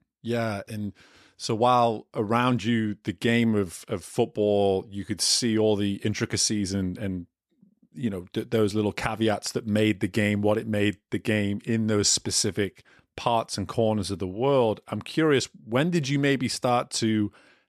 Yeah, and so while around you, the game of of football, you could see all the intricacies and and you know th- those little caveats that made the game what it made the game in those specific parts and corners of the world. I'm curious, when did you maybe start to?